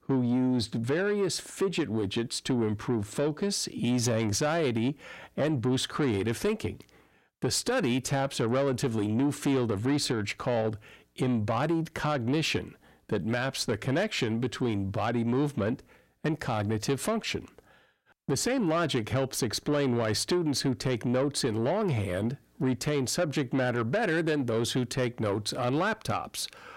who used various fidget widgets to improve focus, ease anxiety, and boost creative thinking. The study taps a relatively new field of research called embodied cognition that maps the connection between body movement and cognitive function. The same logic helps explain why students who take notes in longhand retain subject matter better than those who take notes on laptops,